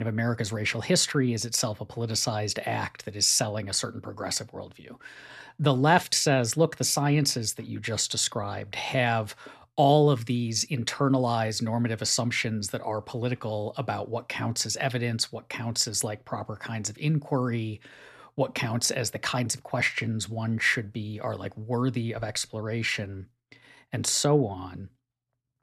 of America's racial history is itself a politicized act that is selling a certain progressive worldview. The left says, look, the sciences that you just described have all of these internalized normative assumptions that are political about what counts as evidence what counts as like proper kinds of inquiry what counts as the kinds of questions one should be are like worthy of exploration and so on